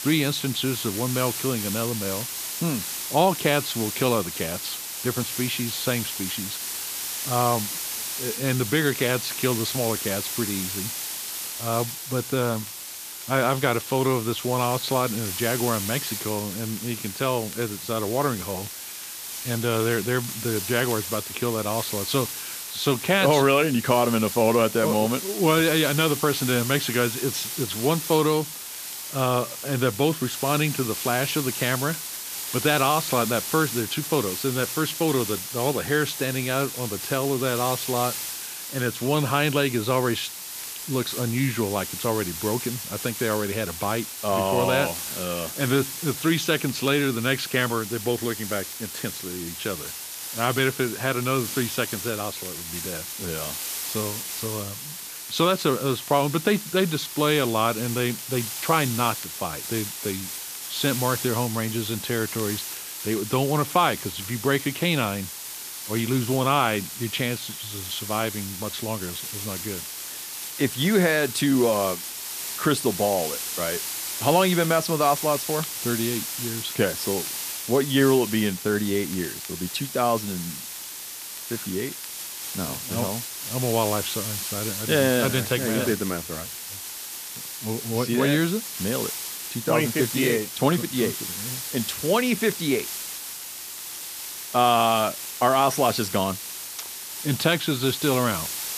three instances of one male killing another male. Hmm. All cats will kill other cats. Different species, same species, um, and the bigger cats kill the smaller cats pretty easy. Uh, but um, I, I've got a photo of this one ocelot and a jaguar in Mexico, and you can tell as it's at a watering hole, and uh, they're they're the jaguar's about to kill that ocelot. So, so cats. Oh, really? And you caught him in a photo at that well, moment. Well, yeah, another person in Mexico. It's it's, it's one photo, uh, and they're both responding to the flash of the camera. But that ocelot, that first, there are two photos. In that first photo, the all the hair standing out on the tail of that ocelot, and its one hind leg is already looks unusual, like it's already broken. I think they already had a bite before oh, that. Uh, and the, the three seconds later, the next camera, they're both looking back intensely at each other. And I bet if it had another three seconds, that ocelot would be dead. Yeah. So, so, uh, so that's a, a problem. But they they display a lot, and they they try not to fight. They they. Scent mark their home ranges and territories. They don't want to fight because if you break a canine or you lose one eye, your chances of surviving much longer is, is not good. If you had to uh crystal ball it, right? How long have you been messing with ocelots for? 38 years. Okay. So what year will it be in 38 years? It'll be 2058? No. No. I'm a wildlife scientist. I didn't, yeah, I didn't yeah, take yeah, math. You did the math right. Yeah. What, what, what year is it? Nailed it. 2058. 2058 2058 in 2058 uh our Oslos is gone in texas is still around